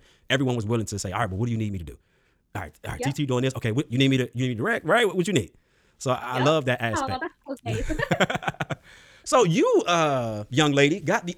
everyone was willing to say, "All right, but well, what do you need me to do?" All right. all right, yeah. TT doing this. Okay, what you need me to you need me to direct, right? What, what you need? So I, yeah. I love that aspect. Yeah, I love that. Okay. so you uh, young lady got the